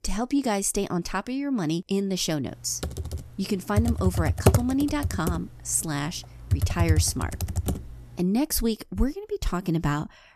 to help you guys stay on top of your money in the show notes you can find them over at couplemoney.com slash retire smart and next week we're going to be talking about